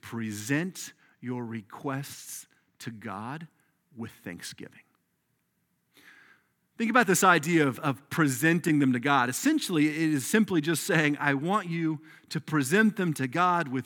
present your requests to god with thanksgiving think about this idea of, of presenting them to god essentially it is simply just saying i want you to present them to god